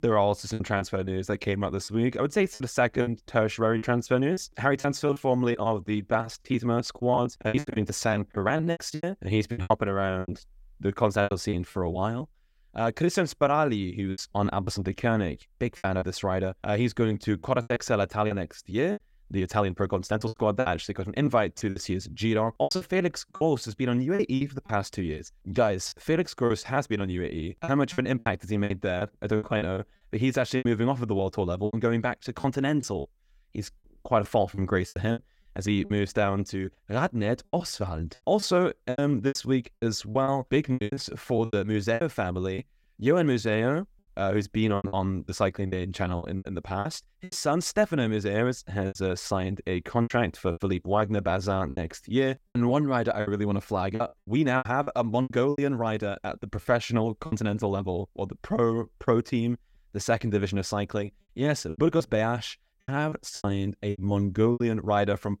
are also some transfer news that came out this week. I would say sort of second, tertiary transfer news. Harry Tansfield, formerly of the Bass Teethmer squad. Uh, he's going to San Peran next year. And he's been hopping around the continental scene for a while. Uh, Christian Sparali, who's on Abasante Koenig, big fan of this rider. Uh, he's going to Coratex Italia next year. The Italian Pro Continental squad that actually got an invite to this year's GDOR. Also, Felix Gross has been on UAE for the past two years, guys. Felix Gross has been on UAE. How much of an impact has he made there? I don't quite know, but he's actually moving off of the World Tour level and going back to Continental. He's quite a fall from grace for him as he moves down to Radnet Oswald. Also, um, this week as well, big news for the Museo family. Johan Museo. Uh, who's been on, on the Cycling Day channel in, in the past. His son Stefano Miseris has uh, signed a contract for Philippe Wagner Bazaar next year. And one rider I really want to flag up, we now have a Mongolian rider at the professional continental level or the pro pro team, the second division of cycling. Yes, Burgos Bayash have signed a Mongolian rider from